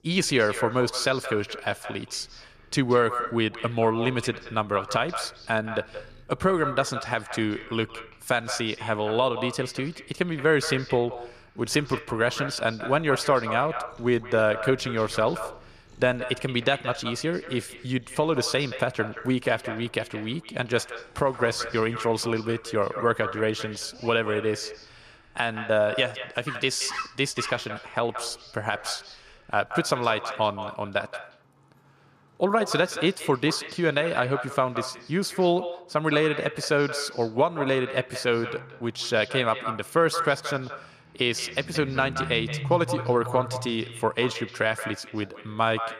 easier for most self-coached athletes to work with a more limited number of types and a program doesn't have to look fancy have a lot of details to it it can be very simple with simple progressions and when you're starting out with uh, coaching yourself then it can be that much easier if you'd follow the same pattern week after week after week and just progress your intros a little bit your workout durations whatever it is and uh, yeah i think this this discussion helps perhaps uh, put some light on on that all right so that's it for this q&a i hope you found this useful some related episodes or one related episode which came up in the first question is episode 98 quality over quantity for age group triathletes with mike